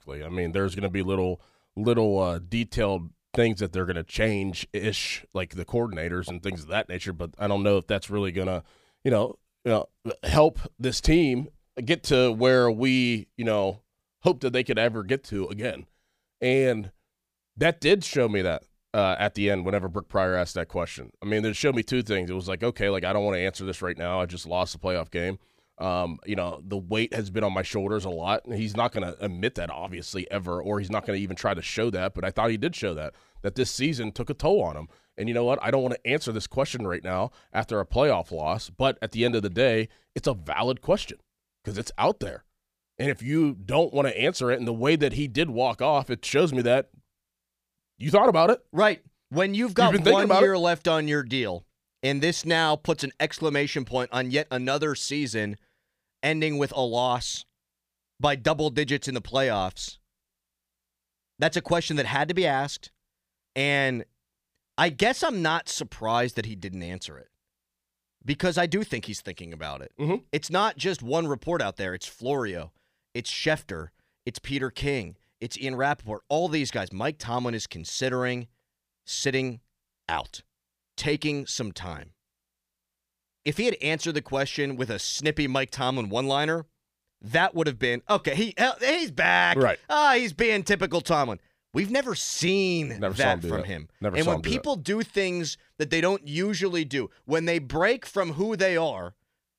I mean, there's going to be little, little uh, detailed. Things that they're gonna change ish, like the coordinators and things of that nature. But I don't know if that's really gonna, you know, you know help this team get to where we, you know, hope that they could ever get to again. And that did show me that uh, at the end, whenever Brook Pryor asked that question, I mean, it showed me two things. It was like, okay, like I don't want to answer this right now. I just lost the playoff game. Um, you know the weight has been on my shoulders a lot and he's not going to admit that obviously ever or he's not going to even try to show that but i thought he did show that that this season took a toll on him and you know what i don't want to answer this question right now after a playoff loss but at the end of the day it's a valid question cuz it's out there and if you don't want to answer it and the way that he did walk off it shows me that you thought about it right when you've got you've one year it. left on your deal and this now puts an exclamation point on yet another season Ending with a loss by double digits in the playoffs? That's a question that had to be asked. And I guess I'm not surprised that he didn't answer it because I do think he's thinking about it. Mm-hmm. It's not just one report out there, it's Florio, it's Schefter, it's Peter King, it's Ian Rappaport, all these guys. Mike Tomlin is considering sitting out, taking some time. If he had answered the question with a snippy Mike Tomlin one liner, that would have been, okay, he he's back. Right. Ah, oh, he's being typical Tomlin. We've never seen never that saw him from that. him. Never and saw him that. And when people do things that they don't usually do, when they break from who they are,